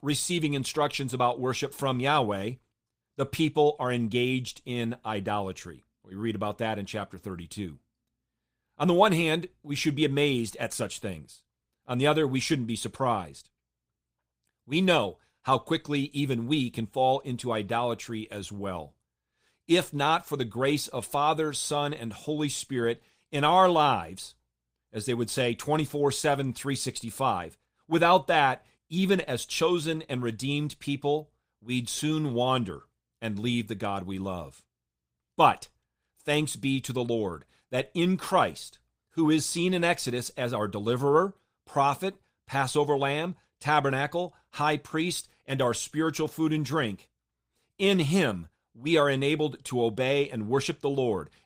receiving instructions about worship from Yahweh, the people are engaged in idolatry. We read about that in chapter 32 on the one hand we should be amazed at such things on the other we shouldn't be surprised we know how quickly even we can fall into idolatry as well if not for the grace of father son and holy spirit in our lives as they would say twenty four seven three sixty five without that even as chosen and redeemed people we'd soon wander and leave the god we love but Thanks be to the Lord that in Christ, who is seen in Exodus as our deliverer, prophet, Passover lamb, tabernacle, high priest, and our spiritual food and drink, in him we are enabled to obey and worship the Lord,